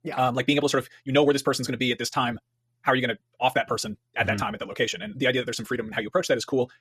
Yeah, um, like being able to sort of you know where this person's going to be at this time. How are you going to off that person at mm-hmm. that time at that location? And the idea that there's some freedom in how you approach that is cool.